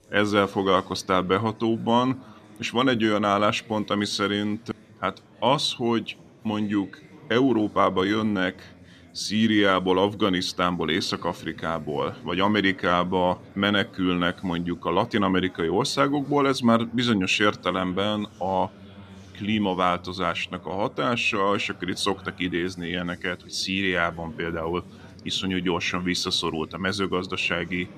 Ezzel foglalkoztál behatóban, és van egy olyan álláspont, ami szerint hát az, hogy mondjuk Európába jönnek Szíriából, Afganisztánból, Észak-Afrikából, vagy Amerikába menekülnek mondjuk a latinamerikai országokból, ez már bizonyos értelemben a klímaváltozásnak a hatása, és akkor itt szoktak idézni ilyeneket, hogy Szíriában például iszonyú gyorsan visszaszorult a mezőgazdasági